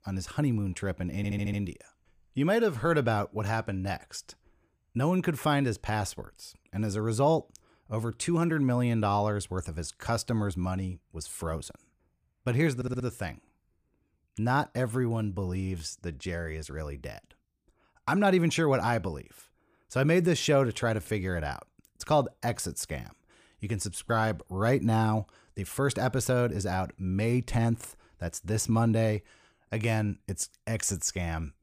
on his honeymoon trip in India. You might have heard about what happened next. No one could find his passwords, and as a result... Over $200 million worth of his customers' money was frozen. But here's the thing not everyone believes that Jerry is really dead. I'm not even sure what I believe. So I made this show to try to figure it out. It's called Exit Scam. You can subscribe right now. The first episode is out May 10th. That's this Monday. Again, it's Exit Scam